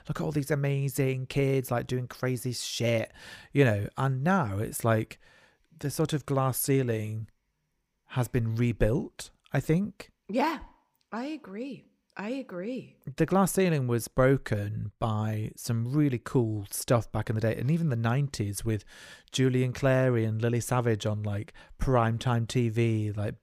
look at all these amazing kids, like doing crazy shit, you know. And now it's like the sort of glass ceiling has been rebuilt, I think. Yeah, I agree. I agree. The glass ceiling was broken by some really cool stuff back in the day, and even the '90s with Julian Clary and Lily Savage on like primetime TV, like